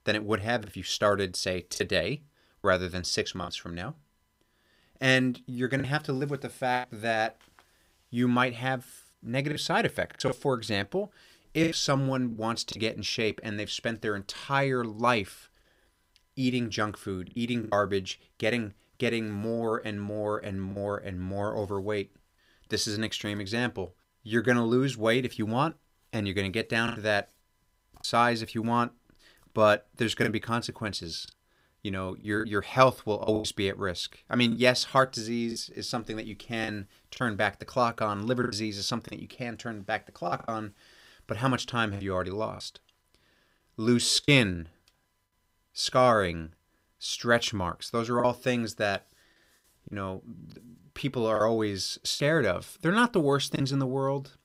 than it would have if you started say today rather than six months from now and you're going to have to live with the fact that you might have negative side effects so for example if someone wants to get in shape and they've spent their entire life eating junk food eating garbage getting getting more and more and more and more overweight this is an extreme example you're going to lose weight if you want and you're going to get down to that size if you want but there's going to be consequences you know your your health will always be at risk i mean yes heart disease is something that you can turn back the clock on liver disease is something that you can turn back the clock on but how much time have you already lost loose skin scarring stretch marks those are all things that you know that people are always scared of they're not the worst things in the world